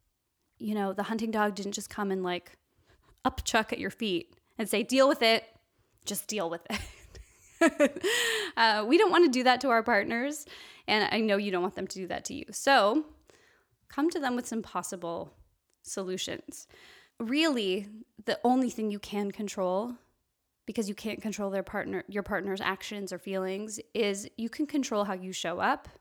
you know, the hunting dog didn't just come and like up chuck at your feet and say, deal with it, just deal with it. Uh, we don't want to do that to our partners and I know you don't want them to do that to you so come to them with some possible solutions really the only thing you can control because you can't control their partner your partner's actions or feelings is you can control how you show up